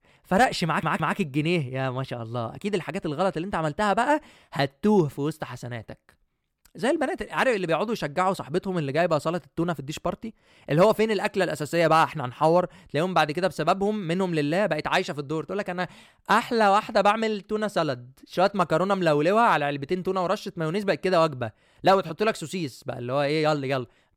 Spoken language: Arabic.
فرقش معاك الجنيه يا ما شاء الله أكيد الحاجات الغلط اللي انت عملتها بقى هتتوه في وسط حسناتك زي البنات عارف اللي, اللي بيقعدوا يشجعوا صاحبتهم اللي جايبه صلاه التونه في الديش بارتي؟ اللي هو فين الاكله الاساسيه بقى؟ احنا هنحور تلاقيهم بعد كده بسببهم منهم لله بقت عايشه في الدور تقول لك انا احلى واحده بعمل تونه سالاد شويه مكرونه ملولوها على علبتين تونه ورشه مايونيز بقت كده وجبه، لا وتحط لك سوسيس بقى اللي هو ايه يلا يلا